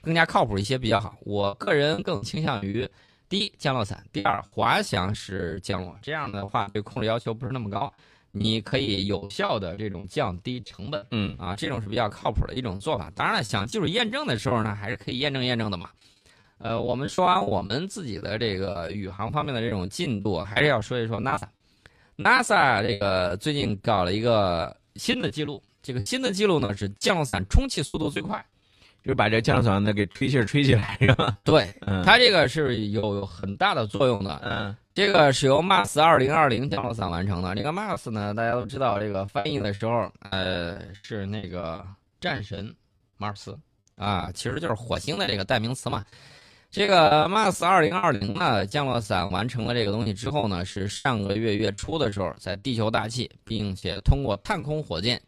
更加靠谱一些比较好。我个人更倾向于。第一降落伞，第二滑翔式降落，这样的话对控制要求不是那么高，你可以有效的这种降低成本，嗯啊，这种是比较靠谱的一种做法。当然了，想技术验证的时候呢，还是可以验证验证的嘛。呃，我们说完我们自己的这个宇航方面的这种进度，还是要说一说 NASA。NASA 这个最近搞了一个新的记录，这个新的记录呢是降落伞充气速度最快。就把这降落伞呢给吹气儿吹起来是吧？对，嗯，它这个是有有很大的作用的，嗯，这个是由 Mars 二零二零降落伞完成的。这个 Mars 呢，大家都知道，这个翻译的时候，呃，是那个战神 Mars，啊，其实就是火星的这个代名词嘛。这个 Mars 二零二零呢，降落伞完成了这个东西之后呢，是上个月月初的时候，在地球大气，并且通过探空火箭